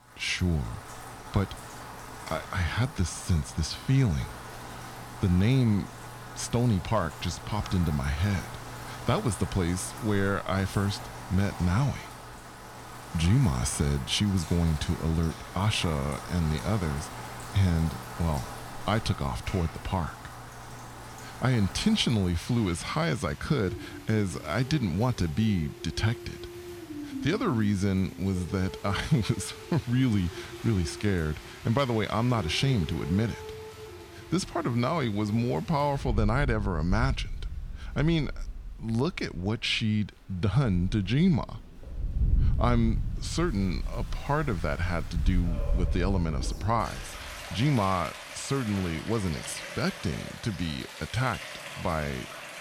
sure but I-, I had this sense this feeling the name stony park just popped into my head that was the place where i first met nawi jima said she was going to alert asha and the others and well, I took off toward the park. I intentionally flew as high as I could, as I didn't want to be detected. The other reason was that I was really, really scared, and by the way, I'm not ashamed to admit it. This part of Naoi was more powerful than I'd ever imagined. I mean, look at what she'd done to Jima. I'm certain a part of that had to do with the element of surprise. Jima certainly wasn't expecting to be attacked by